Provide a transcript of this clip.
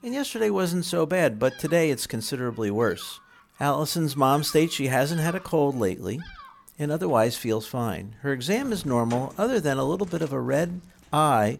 and yesterday wasn't so bad but today it's considerably worse allison's mom states she hasn't had a cold lately and otherwise feels fine her exam is normal other than a little bit of a red eye